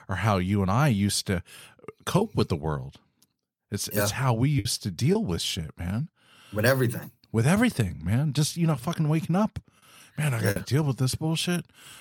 are how you and I used to cope with the world. It's, yeah. it's how we used to deal with shit, man. With everything. With everything, man. Just, you know, fucking waking up. Man, I got to yeah. deal with this bullshit. Yeah,